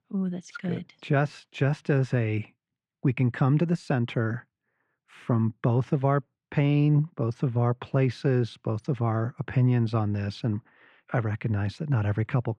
Oh that's, that's good. good. Just just as a we can come to the center from both of our pain, both of our places, both of our opinions on this and I recognize that not every couple